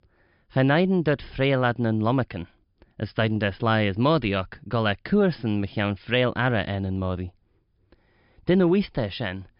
dat dot freiladnen lommaken, as stijden des leij is mordiok, galle kuursen michjan freil ara enen mordi. Din nou is der